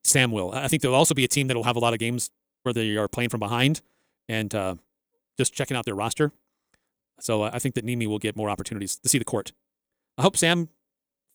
Sam will. I think there'll also be a team that'll have a lot of games where they are playing from behind and uh, just checking out their roster. So uh, I think that Nimi will get more opportunities to see the court. I hope Sam.